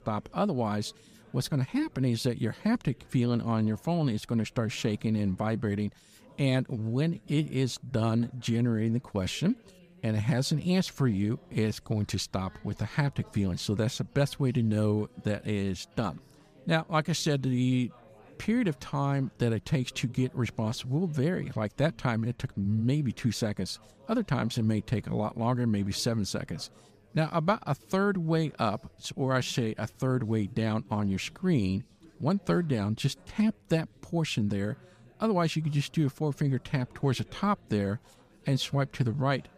otherwise, what's going to happen is that your haptic feeling on your phone is going to start shaking and vibrating. And when it is done generating the question and it has an answer for you, it's going to stop with a haptic feeling. So that's the best way to know that it is done. Now, like I said, the period of time that it takes to get a response will vary. Like that time, it took maybe two seconds. Other times, it may take a lot longer, maybe seven seconds. Now, about a third way up, or I say a third way down on your screen, one third down, just tap that portion there. Otherwise, you could just do a four-finger tap towards the top there and swipe to the right.